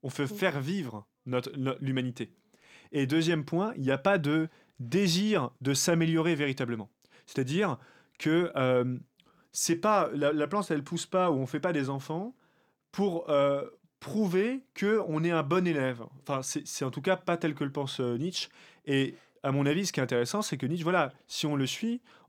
on veut faire vivre notre, notre, l'humanité. Et deuxième point, il n'y a pas de désir de s'améliorer véritablement. C'est-à-dire que euh, c'est pas la, la plante, elle pousse pas ou on ne fait pas des enfants pour euh, prouver que on est un bon élève. Enfin, c'est, c'est en tout cas pas tel que le pense euh, Nietzsche. Et à mon avis, ce qui est intéressant, c'est que Nietzsche, voilà, si on le suit,